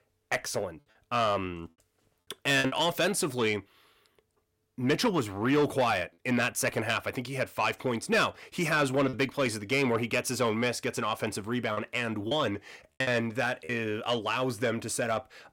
excellent, um, and offensively, Mitchell was real quiet in that second half. I think he had 5 points. Now, he has one of the big plays of the game where he gets his own miss, gets an offensive rebound and one and that is, allows them to set up